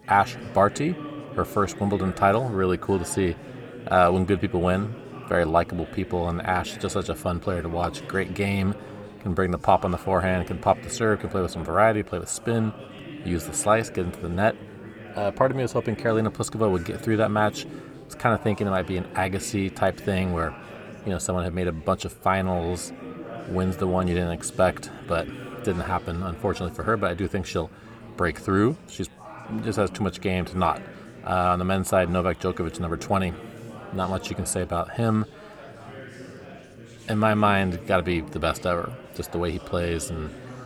ash barty her first wimbledon title really cool to see uh, when good people win very likable people and ash is just such a fun player to watch great game can bring the pop on the forehand can pop the serve can play with some variety play with spin use the slice get into the net uh, part of me was hoping Karolina Pliskova would get through that match i was kind of thinking it might be an agassi type thing where you know someone had made a bunch of finals wins the one you didn't expect but didn't happen unfortunately for her but i do think she'll break through she just has too much game to not uh, on the men's side novak djokovic number 20 not much you can say about him in my mind got to be the best ever just the way he plays and